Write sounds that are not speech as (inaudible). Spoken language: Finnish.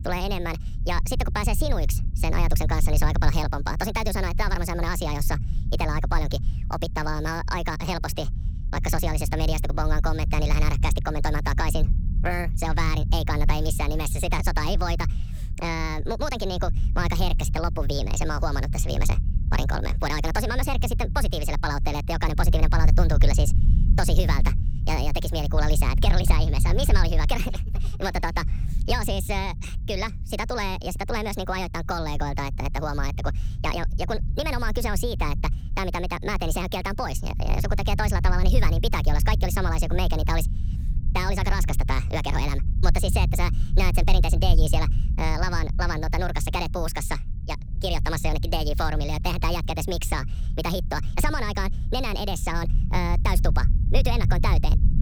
tulee enemmän. Ja sitten kun pääsee sinuiksi sen ajatuksen kanssa, niin se on aika paljon helpompaa. Tosin täytyy sanoa, että tämä on varmaan sellainen asia, jossa itsellä on aika paljonkin opittavaa. Mä olen aika helposti vaikka sosiaalisesta mediasta, kun bongaan kommentteja, niin lähden äärekkäästi kommentoimaan takaisin. Se on väärin, ei kannata, ei missään nimessä sitä sotaa ei voita. Mu- muutenkin niin kuin, mä oon aika herkkä sitten viimeisen. Mä oon huomannut tässä viimeisen parin kolme vuoden aikana. Tosin mä oon myös herkkä sitten positiiviselle palautteelle, että jokainen positiivinen palaute tuntuu kyllä siis tosi hyvältä. Ja, ja tekisi mieli kuulla lisää, että kerro lisää ihmeessä. Missä mä olin hyvä? (laughs) Mutta tota, joo siis... Kyllä, sitä tulee ja sitä tulee myös niin kuin ajoittain kollegoilta, että, että huomaa. Että kun, ja, ja, ja kun nimenomaan kyse on siitä, että tämä mitä mä mitä teen, niin sehän pois. Ja, ja jos joku tekee toisella tavalla, niin hyvä, niin pitääkin olla. Jos kaikki olisi samanlaisia kuin meikä, niin tämä olisi, tämä olisi aika raskasta, tämä yökerhoelämä. Mutta siis se, että sä näet sen perinteisen DJ siellä äh, lavan, lavan nurkassa, kädet puuskassa. Ja, kirjoittamassa jonnekin DJ-foorumille, ja tehdä tämä jätkä miksaa, mitä hittoa. Ja samaan aikaan nenän edessä on täystupa, myyty ennakkoon täyteen.